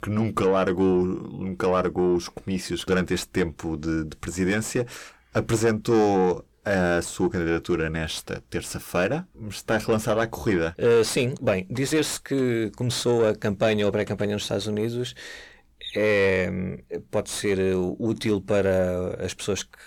que nunca largou, nunca largou os comícios durante este tempo de, de presidência, apresentou a sua candidatura nesta terça-feira. Mas está relançada a corrida? Uh, sim, bem. Dizer-se que começou a campanha ou a pré-campanha nos Estados Unidos. É, pode ser útil para as pessoas que